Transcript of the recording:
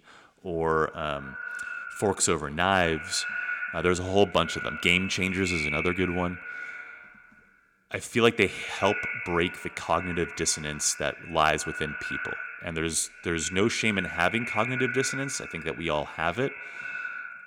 or um, forks over knives, uh, there's a whole bunch of them. Game changers is another good one. I feel like they help break the cognitive dissonance that lies within people. And there's there's no shame in having cognitive dissonance. I think that we all have it.